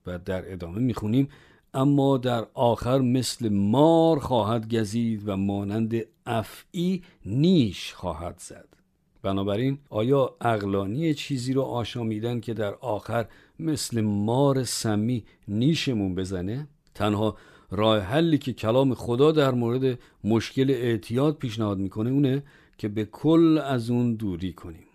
و در ادامه می اما در آخر مثل مار خواهد گزید و مانند افعی نیش خواهد زد بنابراین آیا اقلانی چیزی رو آشامیدن که در آخر مثل مار سمی نیشمون بزنه؟ تنها راه حلی که کلام خدا در مورد مشکل اعتیاد پیشنهاد میکنه اونه که به کل از اون دوری کنیم